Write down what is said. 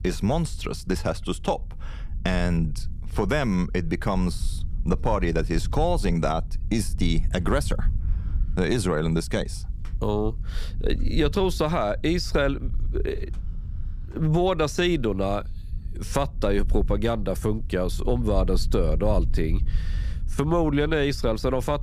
is monstrous. This has to stop, and for them it becomes the party that is causing that is the aggressor, uh, Israel in this case. Oh, uh, I think so. Israel, both sides. fattar ju hur propaganda funkar, omvärldens stöd och allting. Förmodligen är Israel så att de